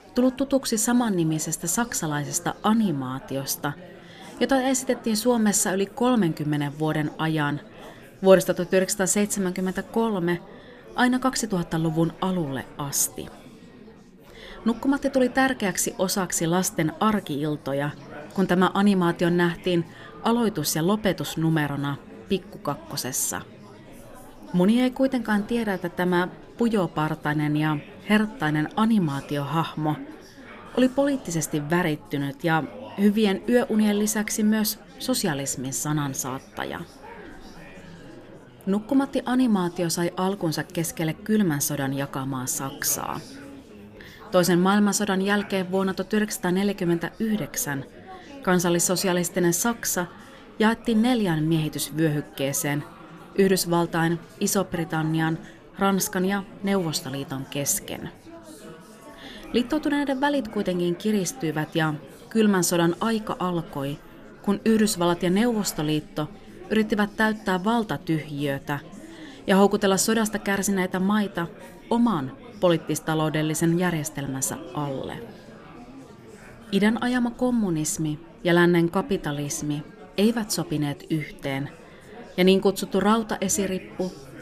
tullut tutuksi samannimisestä saksalaisesta animaatiosta, jota esitettiin Suomessa yli 30 vuoden ajan vuodesta 1973 aina 2000-luvun alulle asti. Nukkumatti tuli tärkeäksi osaksi lasten arkiiltoja, kun tämä animaatio nähtiin aloitus- ja lopetusnumerona Pikkukakkosessa. Moni ei kuitenkaan tiedä, että tämä pujopartainen ja hertainen animaatiohahmo oli poliittisesti värittynyt ja hyvien yöunien lisäksi myös sosialismin sanansaattaja. Nukkumatti animaatio sai alkunsa keskelle kylmän sodan jakamaa Saksaa. Toisen maailmansodan jälkeen vuonna 1949 kansallissosialistinen Saksa jaettiin neljän miehitysvyöhykkeeseen, Yhdysvaltain, Iso-Britannian, Ranskan ja Neuvostoliiton kesken. Liittoutuneiden välit kuitenkin kiristyivät ja kylmän sodan aika alkoi, kun Yhdysvallat ja Neuvostoliitto yrittivät täyttää valtatyhjiötä ja houkutella sodasta kärsineitä maita oman poliittistaloudellisen järjestelmänsä alle. Idän ajama kommunismi ja lännen kapitalismi eivät sopineet yhteen – ja niin kutsuttu rautaesirippu